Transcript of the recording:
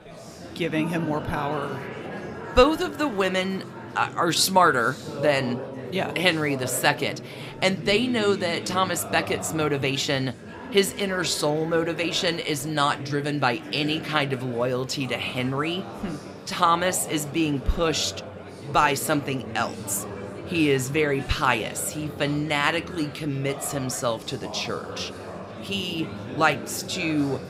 giving him more power. Both of the women are smarter than yeah. Henry II. And they know that Thomas Beckett's motivation, his inner soul motivation, is not driven by any kind of loyalty to Henry. Hmm. Thomas is being pushed by something else. He is very pious. He fanatically commits himself to the church. He likes to